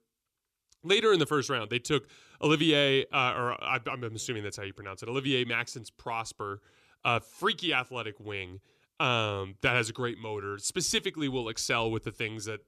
Later in the first round, they took Olivier, uh, or I, I'm assuming that's how you pronounce it, Olivier Maxson's Prosper. A freaky athletic wing um, that has a great motor, specifically will excel with the things that